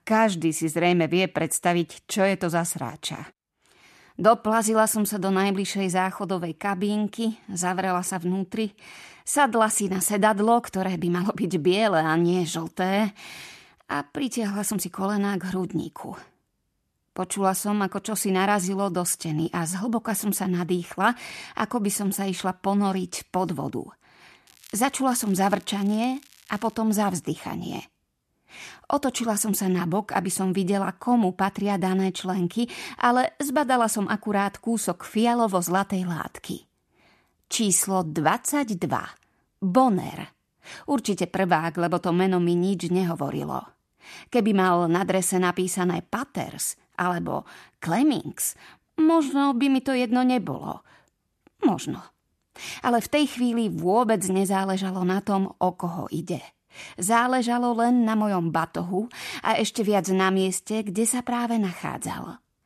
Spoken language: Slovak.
každý si zrejme vie predstaviť, čo je to za sráča. Doplazila som sa do najbližšej záchodovej kabínky, zavrela sa vnútri, sadla si na sedadlo, ktoré by malo byť biele a nie žlté a pritiahla som si kolená k hrudníku. Počula som, ako čo si narazilo do steny a zhlboka som sa nadýchla, ako by som sa išla ponoriť pod vodu. Začula som zavrčanie a potom za vzdychanie. Otočila som sa nabok, aby som videla, komu patria dané členky, ale zbadala som akurát kúsok fialovo-zlatej látky. Číslo 22. Bonner. Určite prvák, lebo to meno mi nič nehovorilo. Keby mal na drese napísané Paters alebo Clemings, možno by mi to jedno nebolo. Možno. Ale v tej chvíli vôbec nezáležalo na tom, o koho ide. Záležalo len na mojom batohu a ešte viac na mieste, kde sa práve nachádzal.